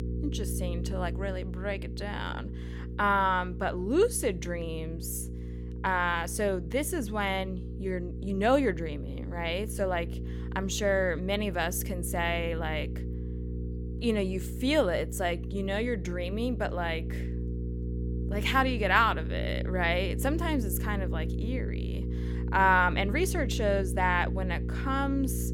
interesting to like really break it down, um, but lucid dreams. Uh, so this is when you're you know you're dreaming, right? So like I'm sure many of us can say like, you know you feel it. It's like you know you're dreaming, but like, like how do you get out of it, right? Sometimes it's kind of like eerie, um, and research shows that when it comes.